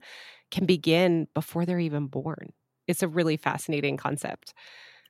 can begin before they're even born it's a really fascinating concept